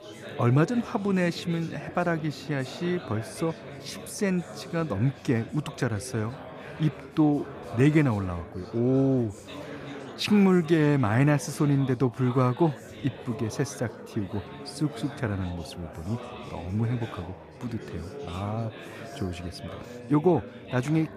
얼마 전 화분에 심은 해바라기 씨앗이 벌써 10cm가 넘게 우뚝 자랐어요. 잎도 4개나 올라왔고요. 오, 식물계의 마이너스 손인데도 불구하고 이쁘게 새싹 틔우고 쑥쑥 자라는 나 모습을 보니 너무 행복하고 뿌듯해요. 아, 좋으시겠습니다. 요거 나중에